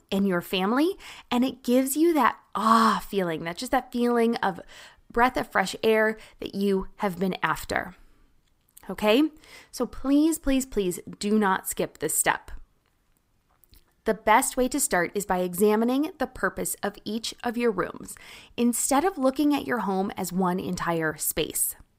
and your family and it gives you that ah oh, feeling, that just that feeling of breath of fresh air that you have been after. Okay, so please, please, please do not skip this step. The best way to start is by examining the purpose of each of your rooms instead of looking at your home as one entire space.